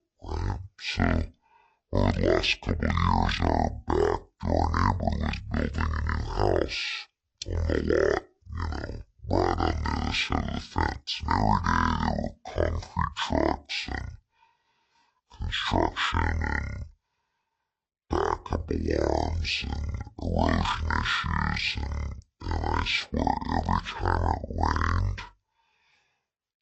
right? So over the last couple of years our backdoor neighbor was building a new house on the lot, you know, right on the other side of the fence and every day there were concrete trucks and construction and backup alarms and erosion issues and and I swear every time it rained,